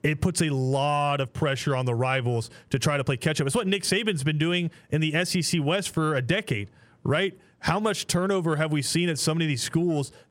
it puts a lot of pressure on the rivals to try to play catch up. It's what Nick Saban's been doing in the SEC West for a decade, right? How much turnover have we seen at so many of these schools